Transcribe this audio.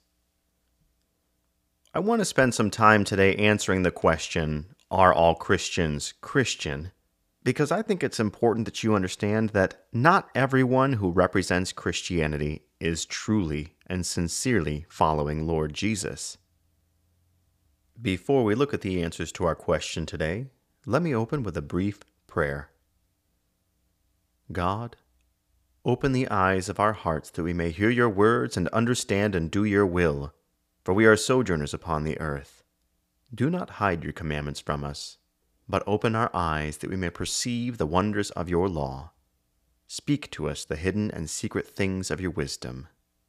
I want to spend some time today answering the question, Are all Christians Christian? Because I think it's important that you understand that not everyone who represents Christianity is truly and sincerely following Lord Jesus. Before we look at the answers to our question today, let me open with a brief prayer God open the eyes of our hearts that we may hear your words and understand and do your will for we are sojourners upon the earth do not hide your commandments from us but open our eyes that we may perceive the wonders of your law speak to us the hidden and secret things of your wisdom